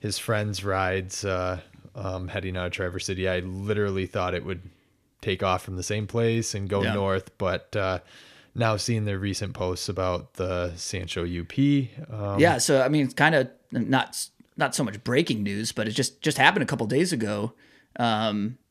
his friends rides, uh, um, heading out of Traverse City. I literally thought it would take off from the same place and go yeah. North. But, uh, now, seeing their recent posts about the Sancho UP, um, yeah. So, I mean, it's kind of not not so much breaking news, but it just, just happened a couple days ago um,